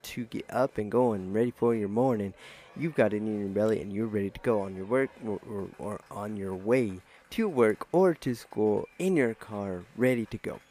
to get up and going, ready for your morning. You've got it in your belly, and you're ready to go on your work or, or, or on your way to work or to school in your car, ready to go.